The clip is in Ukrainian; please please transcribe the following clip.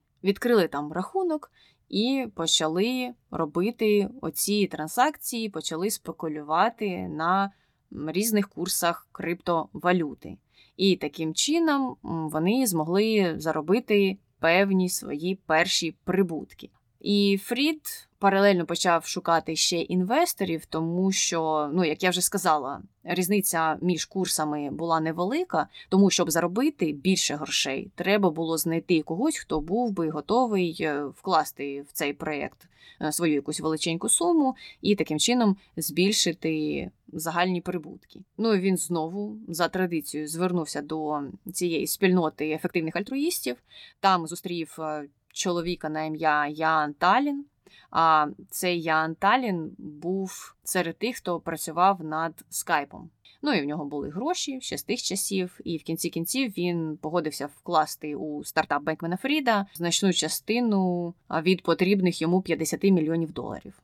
відкрили там рахунок. І почали робити оці транзакції, почали спекулювати на різних курсах криптовалюти. І таким чином вони змогли заробити певні свої перші прибутки. І Фрід Паралельно почав шукати ще інвесторів, тому що, ну, як я вже сказала, різниця між курсами була невелика, тому щоб заробити більше грошей, треба було знайти когось, хто був би готовий вкласти в цей проект свою якусь величеньку суму і таким чином збільшити загальні прибутки. Ну і він знову за традицією звернувся до цієї спільноти ефективних альтруїстів, там зустрів. Чоловіка на ім'я Ян Талін. А цей Яан Талін був серед тих, хто працював над скайпом. Ну і в нього були гроші ще з тих часів, і в кінці кінців він погодився вкласти у стартап Бенкмена Фріда значну частину від потрібних йому 50 мільйонів доларів.